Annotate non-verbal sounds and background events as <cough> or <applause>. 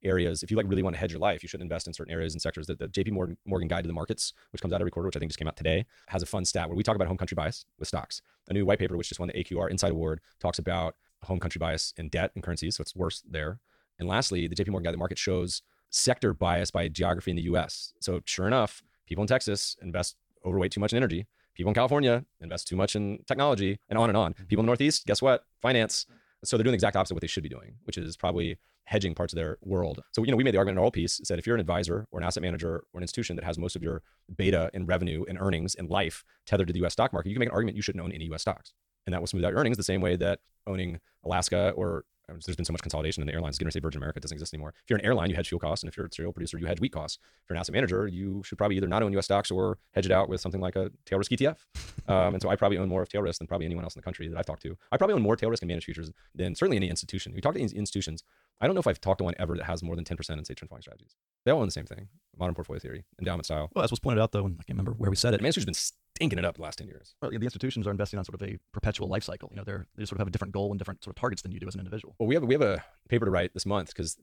areas if you like really want to hedge your life you shouldn't invest in certain areas and sectors the, the jp morgan, morgan guide to the markets which comes out every quarter which i think just came out today has a fun stat where we talk about home country bias with stocks a new white paper which just won the aqr insight award talks about Home country bias in debt and currencies. So it's worse there. And lastly, the JP Morgan guy, the market shows sector bias by geography in the US. So sure enough, people in Texas invest overweight too much in energy. People in California invest too much in technology and on and on. People in the Northeast, guess what? Finance. So they're doing the exact opposite of what they should be doing, which is probably. Hedging parts of their world. So, you know, we made the argument in our old piece: said, if you're an advisor or an asset manager or an institution that has most of your beta and revenue and earnings and life tethered to the US stock market, you can make an argument you shouldn't own any US stocks. And that will smooth out your earnings the same way that owning Alaska or there's been so much consolidation in the airlines. It's getting ready to say Virgin America it doesn't exist anymore. If you're an airline, you hedge fuel costs, and if you're a cereal producer, you hedge wheat costs. If you're an asset manager, you should probably either not own U.S. stocks or hedge it out with something like a tail risk ETF. <laughs> um, and so, I probably own more of tail risk than probably anyone else in the country that I've talked to. I probably own more tail risk and managed futures than certainly any institution. We talk to these institutions. I don't know if I've talked to one ever that has more than ten percent in say trend following strategies. They all own the same thing. Modern portfolio theory, endowment style. Well, as was pointed out though, and I can't remember where we said it. I manuscript has been stinking it up the last ten years. Well, yeah, the institutions are investing on sort of a perpetual life cycle. You know, they're they just sort of have a different goal and different sort of targets than you do as an individual. Well, we have a, we have a Paper to write this month because